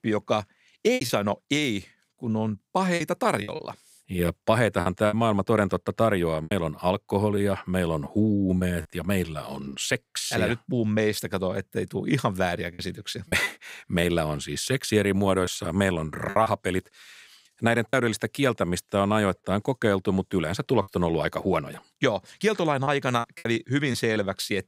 joka ei sano ei, kun on paheita tarjolla. Ja paheitahan tämä maailma todennäköisesti tarjoaa. Meillä on alkoholia, meillä on huumeet ja meillä on seksiä. Älä nyt puhu meistä, kato, ettei tule ihan vääriä käsityksiä. Me, meillä on siis seksi eri muodoissa, meillä on rahapelit. Näiden täydellistä kieltämistä on ajoittain kokeiltu, mutta yleensä tulokset on ollut aika huonoja. Joo, kieltolain aikana kävi hyvin selväksi,